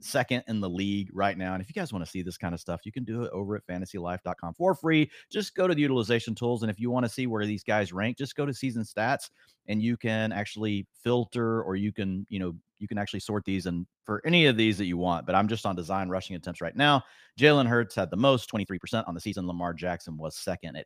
second in the league right now. And if you guys want to see this kind of stuff, you can do it over at fantasylife.com for free. Just go to the utilization tools. And if you want to see where these guys rank, just go to season stats and you can actually filter or you can, you know, you can actually sort these and for any of these that you want, but I'm just on design rushing attempts right now. Jalen hurts had the most 23% on the season. Lamar Jackson was second